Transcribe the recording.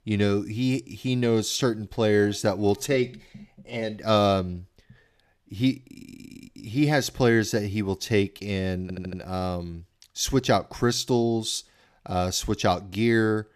you know he he knows certain players that will take and um, he he has players that he will take and um, switch out crystals uh, switch out gear